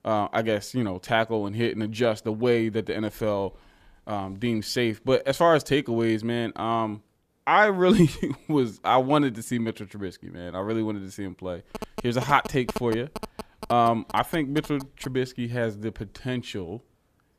i guess you know tackle and hit and adjust the way that the nfl um, deems safe but as far as takeaways man um i really was i wanted to see mitchell trubisky man i really wanted to see him play here's a hot take for you um i think mitchell trubisky has the potential